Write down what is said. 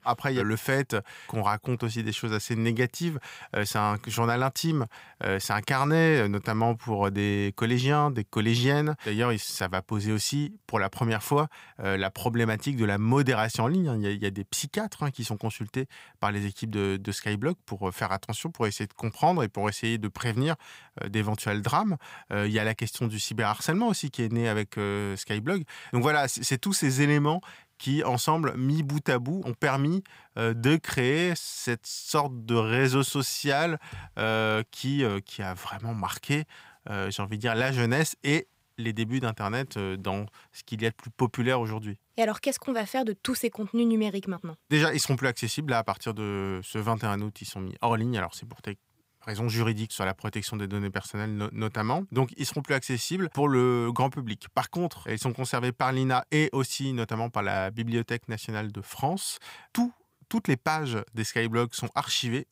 Après il y a le fait qu'on raconte aussi des choses assez négatives, euh, c'est un journal intime, euh, c'est un carnet notamment pour des collégiens, des collégiennes. D'ailleurs, ça va poser aussi pour la première fois euh, la problématique de la modération en ligne. Il y a, il y a des psychiatres hein, qui sont consultés par les équipes de de Skyblog pour faire attention pour essayer de comprendre et pour essayer de prévenir euh, d'éventuels drames. Il euh, y a la question du cyberharcèlement aussi qui est né avec Skyblog. Donc voilà, c'est, c'est tous ces éléments qui, ensemble, mis bout à bout, ont permis euh, de créer cette sorte de réseau social euh, qui, euh, qui a vraiment marqué, euh, j'ai envie de dire, la jeunesse et les débuts d'Internet euh, dans ce qu'il y a de plus populaire aujourd'hui. Et alors, qu'est-ce qu'on va faire de tous ces contenus numériques maintenant Déjà, ils seront plus accessibles là, à partir de ce 21 août, ils sont mis hors ligne, alors c'est pour t- raison juridiques sur la protection des données personnelles, no- notamment. Donc, ils seront plus accessibles pour le grand public. Par contre, ils sont conservés par l'INA et aussi, notamment, par la Bibliothèque nationale de France. Tout, toutes les pages des Skyblogs sont archivées,